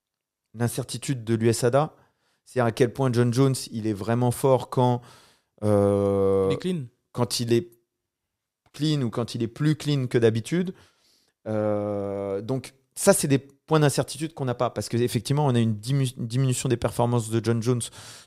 l'incertitude de l'USADA c'est à quel point John Jones il est vraiment fort quand, euh, il est clean. quand il est clean ou quand il est plus clean que d'habitude euh, donc ça c'est des points d'incertitude qu'on n'a pas parce que effectivement on a une diminution des performances de John Jones